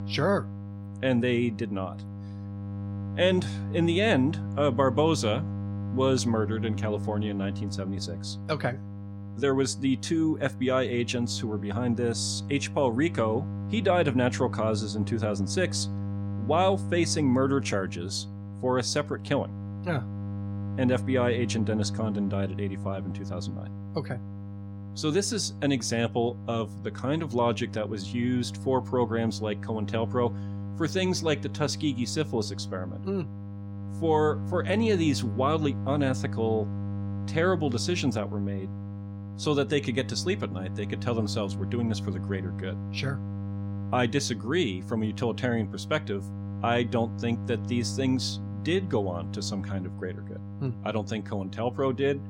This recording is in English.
Sure. And they did not. And in the end, uh, Barboza was murdered in California in 1976. Okay. There was the two FBI agents who were behind this. H. Paul Rico, he died of natural causes in 2006 while facing murder charges for a separate killing. Yeah. And FBI agent Dennis Condon died at 85 in 2009. Okay. So, this is an example of the kind of logic that was used for programs like COINTELPRO for things like the Tuskegee syphilis experiment. Mm. For, for any of these wildly unethical, terrible decisions that were made so that they could get to sleep at night, they could tell themselves, we're doing this for the greater good. Sure. I disagree from a utilitarian perspective. I don't think that these things did go on to some kind of greater good. Mm. I don't think COINTELPRO did.